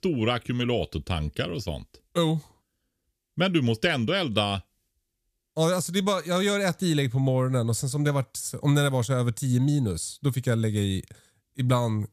ackumulatortankar och sånt? Jo. Oh. Men du måste ändå elda? Ja, alltså det är bara, jag gör ett ilägg på morgonen och sen som det varit, om det om det var så över 10 minus, då fick jag lägga i ibland,